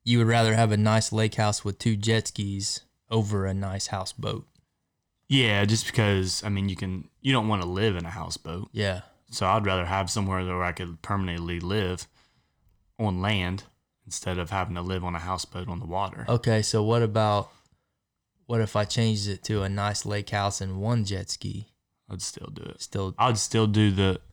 you would rather have a nice lake house with two jet skis over a nice house boat? Yeah, just because I mean you can you don't want to live in a houseboat. Yeah. So I'd rather have somewhere where I could permanently live on land instead of having to live on a houseboat on the water. Okay, so what about what if I changed it to a nice lake house and one jet ski? I would still do it. Still I'd still